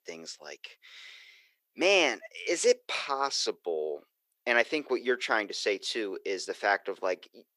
things like, man, is it possible? and i think what you're trying to say too is the fact of like